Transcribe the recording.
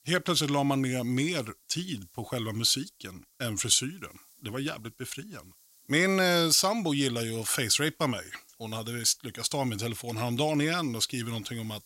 Helt plötsligt la man ner mer tid på själva musiken än frisyren. Det var jävligt befriande. Min eh, sambo gillar ju att face-rapea mig. Hon hade visst lyckats ta min telefon häromdagen igen och skriver någonting om